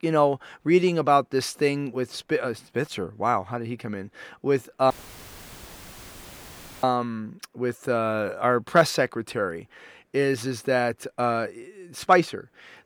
you know, reading about this thing with Sp- uh, Spitzer. Wow, how did he come in with um, with uh, our press secretary? Is is that uh, Spicer?